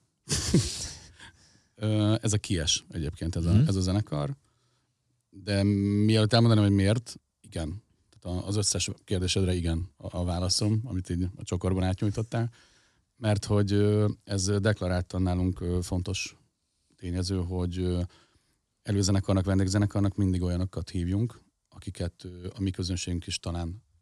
Ö, ez a kies egyébként, ez a, ez a zenekar. De mielőtt elmondanám, hogy miért... Igen, Tehát az összes kérdésedre igen a válaszom, amit így a csokorban átnyújtottál, mert hogy ez deklaráltan nálunk fontos tényező, hogy vendégzenek vendégzenekarnak mindig olyanokat hívjunk, akiket a mi közönségünk is talán